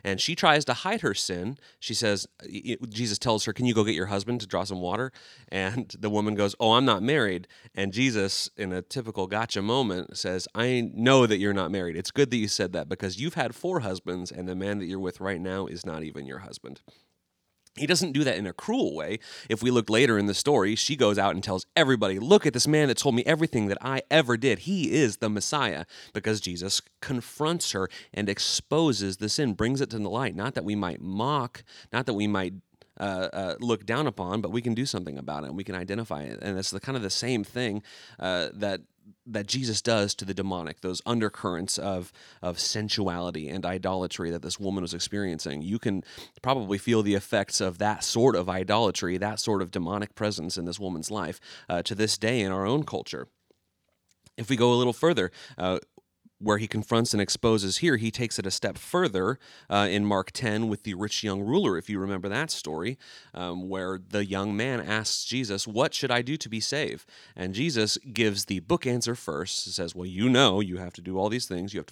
and she tries to hide her sin. She says, Jesus tells her, Can you go get your husband to draw some water? And the woman goes, Oh, I'm not married. And Jesus, in a typical gotcha moment, says, I know that you're not married. It's good that you said that because you've had four husbands and the man that you're with right now is not even your husband he doesn't do that in a cruel way if we look later in the story she goes out and tells everybody look at this man that told me everything that i ever did he is the messiah because jesus confronts her and exposes the sin brings it to the light not that we might mock not that we might uh, uh, look down upon but we can do something about it and we can identify it and it's the kind of the same thing uh, that that Jesus does to the demonic, those undercurrents of of sensuality and idolatry that this woman was experiencing, you can probably feel the effects of that sort of idolatry, that sort of demonic presence in this woman's life, uh, to this day in our own culture. If we go a little further. Uh, where he confronts and exposes here he takes it a step further uh, in mark 10 with the rich young ruler if you remember that story um, where the young man asks jesus what should i do to be saved and jesus gives the book answer first he says well you know you have to do all these things you have